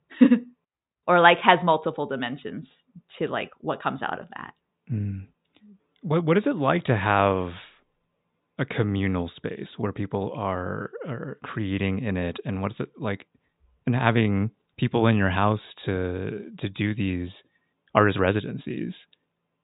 or like has multiple dimensions to like what comes out of that. Mm. What What is it like to have a communal space where people are, are creating in it, and what is it like, and having people in your house to to do these artist residencies?